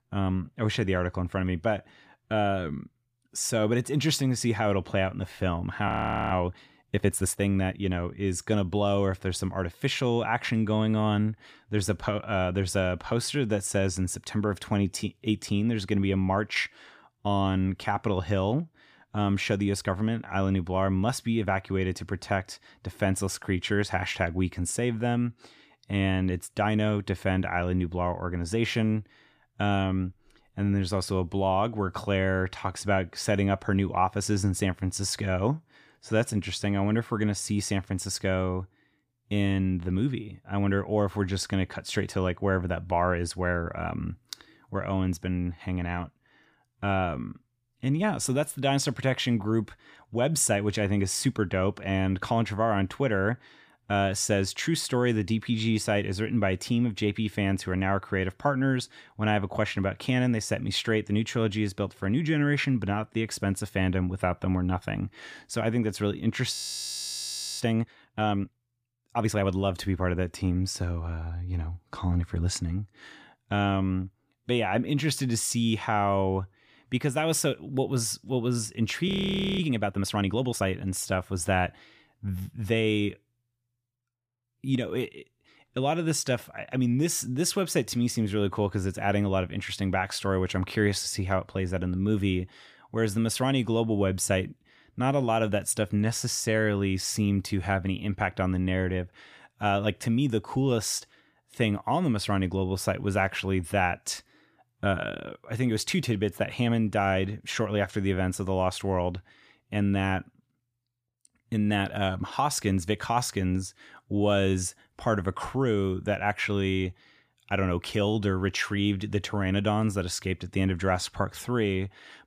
Um, I wish I had the article in front of me, but um, so. But it's interesting to see how it'll play out in the film. How if it's this thing that you know is gonna blow, or if there is some artificial action going on. There is a po- uh, there is a poster that says in September of twenty eighteen, there is going to be a march on Capitol Hill. Um, show the US government Island Nublar must be evacuated to protect defenseless creatures. Hashtag we can save them. And it's Dino, defend Island Nublar organization. Um, and then there's also a blog where Claire talks about setting up her new offices in San Francisco. So that's interesting. I wonder if we're gonna see San Francisco in the movie. I wonder or if we're just gonna cut straight to like wherever that bar is where um, where Owen's been hanging out. Um and yeah, so that's the Dinosaur Protection Group website, which I think is super dope. And Colin Trevorrow on Twitter uh, says, "True story: the DPG site is written by a team of JP fans who are now our creative partners. When I have a question about canon, they set me straight. The new trilogy is built for a new generation, but not at the expense of fandom. Without them, we're nothing." So I think that's really interesting. Um, obviously, I would love to be part of that team. So uh, you know, Colin, if you're listening, um, but yeah, I'm interested to see how. Because that was so what was what was intriguing about the Masrani Global site and stuff was that they, you know, it, it, a lot of this stuff, I, I mean, this this website to me seems really cool because it's adding a lot of interesting backstory, which I'm curious to see how it plays out in the movie. Whereas the Masrani Global website, not a lot of that stuff necessarily seemed to have any impact on the narrative. Uh, like to me, the coolest thing on the Masrani Global site was actually that. Uh, I think it was two tidbits that Hammond died shortly after the events of The Lost World, and that in that um, Hoskins, Vic Hoskins, was part of a crew that actually, I don't know, killed or retrieved the Pteranodons that escaped at the end of Jurassic Park 3.